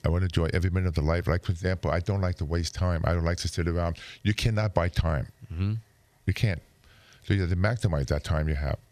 I want to enjoy every minute of the life. Like, for example, I don't like to waste time, I don't like to sit around. You cannot buy time. Mm-hmm. You can't. So you have to maximize that time you have.